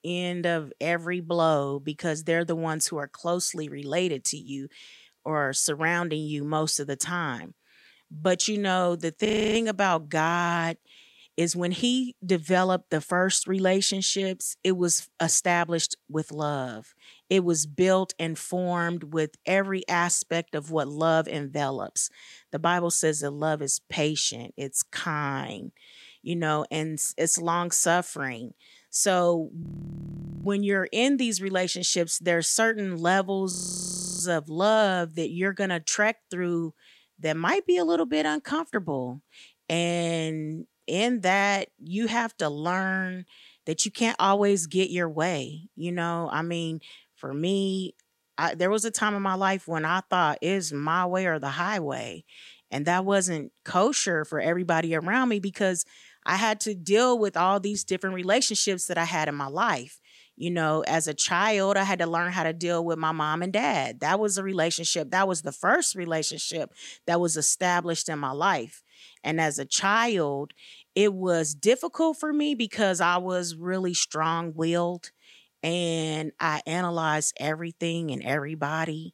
end of every blow because they're the ones who are closely related to you or surrounding you most of the time. But you know, the thing about God is when He developed the first relationships, it was established with love, it was built and formed with every aspect of what love envelops. The Bible says that love is patient, it's kind, you know, and it's long suffering. So, when you're in these relationships, there are certain levels of love that you're going to trek through that might be a little bit uncomfortable. And in that, you have to learn that you can't always get your way. You know, I mean, for me, I there was a time in my life when I thought, is my way or the highway? and that wasn't kosher for everybody around me because i had to deal with all these different relationships that i had in my life you know as a child i had to learn how to deal with my mom and dad that was a relationship that was the first relationship that was established in my life and as a child it was difficult for me because i was really strong-willed and i analyzed everything and everybody